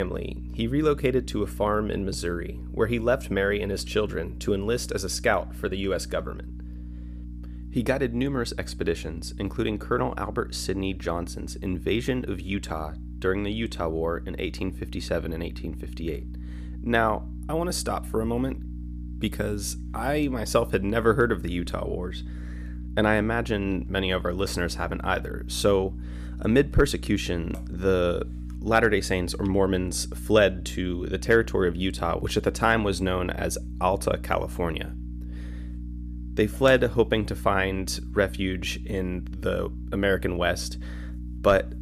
he relocated to a farm in Missouri, where he left Mary and his children to enlist as a scout for the U.S. government. He guided numerous expeditions, including Colonel Albert Sidney Johnson's invasion of Utah during the Utah War in 1857 and 1858. Now, I want to stop for a moment because I myself had never heard of the Utah Wars, and I imagine many of our listeners haven't either. So, amid persecution, the Latter day Saints or Mormons fled to the territory of Utah, which at the time was known as Alta California. They fled hoping to find refuge in the American West, but